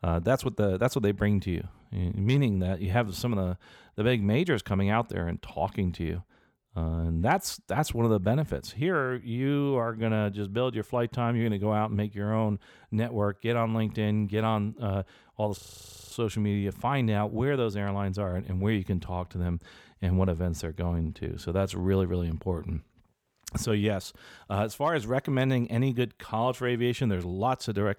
that's, what the, that's what they bring to you, and meaning that you have some of the, the big majors coming out there and talking to you. Uh, and that's, that's one of the benefits. Here, you are going to just build your flight time. You're going to go out and make your own network, get on LinkedIn, get on uh, all the social media, find out where those airlines are and, and where you can talk to them and what events they're going to. So that's really, really important. So yes, uh, as far as recommending any good college for aviation, there's lots of